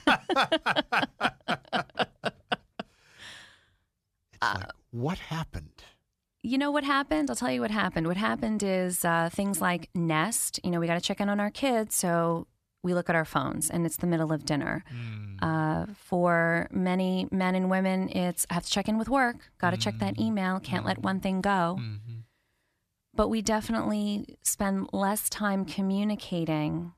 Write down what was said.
It's like, Uh, what happened? You know what happened? I'll tell you what happened. What happened is uh, things like Nest. You know, we got to check in on our kids. So we look at our phones and it's the middle of dinner. Mm. Uh, for many men and women, it's I have to check in with work, got to mm. check that email, can't let one thing go. Mm-hmm. But we definitely spend less time communicating